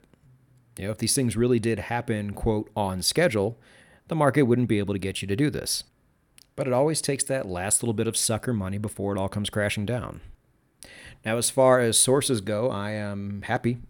You know, if these things really did happen quote on schedule, the market wouldn't be able to get you to do this. but it always takes that last little bit of sucker money before it all comes crashing down. Now, as far as sources go, I am happy